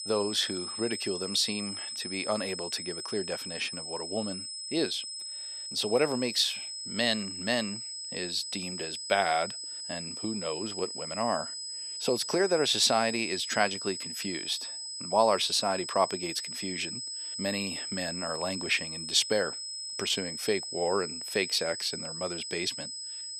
those who ridicule them seem to be unable to give a clear definition of what a woman is. And so, whatever makes men men is deemed as bad, and who knows what women are. So, it's clear that our society is tragically confused. And while our society propagates confusion, many men are languishing in despair, pursuing fake war and fake sex in their mother's basement.